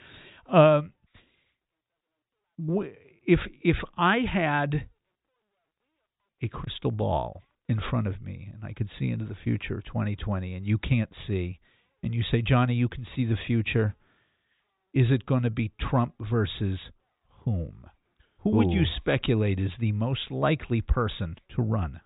Um, w- if if I had a crystal ball in front of me and I could see into the future, twenty twenty, and you can't see, and you say, Johnny, you can see the future is it going to be Trump versus whom who would Ooh. you speculate is the most likely person to run